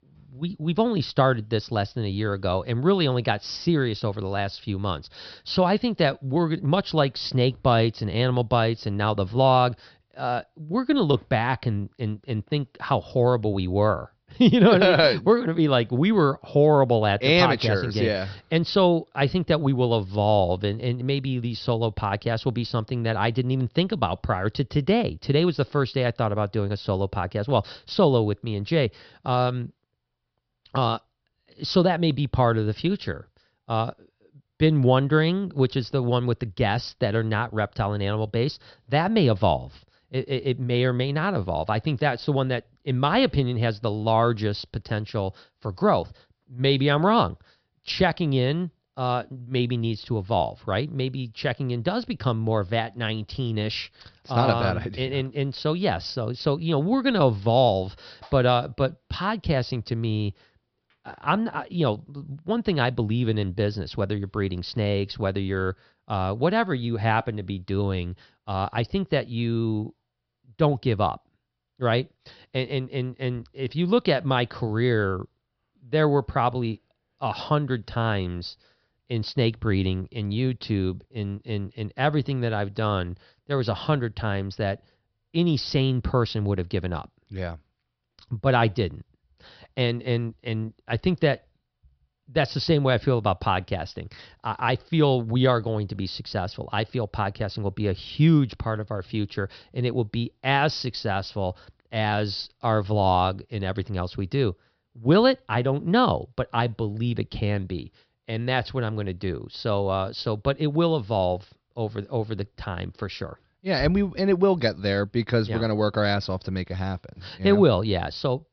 we we've only started this less than a year ago, and really only got serious over the last few months. So I think that we're much like snake bites and animal bites, and now the vlog. Uh, we're gonna look back and, and and think how horrible we were you know what uh, I mean? we're going to be like we were horrible at the amateurs podcasting game. yeah and so i think that we will evolve and, and maybe these solo podcasts will be something that i didn't even think about prior to today today was the first day i thought about doing a solo podcast well solo with me and jay um uh so that may be part of the future uh been wondering which is the one with the guests that are not reptile and animal based that may evolve it, it may or may not evolve. I think that's the one that, in my opinion, has the largest potential for growth. Maybe I'm wrong. Checking in uh, maybe needs to evolve, right? Maybe checking in does become more VAT nineteen ish. It's not um, a bad idea. And, and and so yes, so so you know we're gonna evolve. But uh but podcasting to me, I'm not. You know, one thing I believe in in business, whether you're breeding snakes, whether you're uh whatever you happen to be doing, uh I think that you don't give up right and, and and and if you look at my career there were probably a hundred times in snake breeding in youtube in in in everything that i've done there was a hundred times that any sane person would have given up yeah but i didn't and and and i think that that's the same way I feel about podcasting. I feel we are going to be successful. I feel podcasting will be a huge part of our future, and it will be as successful as our vlog and everything else we do. Will it? I don't know, but I believe it can be, and that's what I'm going to do. So, uh, so, but it will evolve over over the time for sure. Yeah. And we, and it will get there because yeah. we're going to work our ass off to make it happen. It know? will. Yeah. So